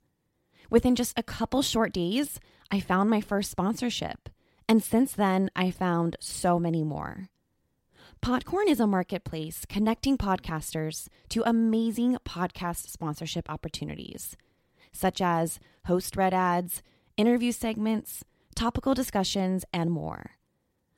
Within just a couple short days, I found my first sponsorship, and since then, I found so many more. Podcorn is a marketplace connecting podcasters to amazing podcast sponsorship opportunities, such as host red ads, interview segments, topical discussions, and more.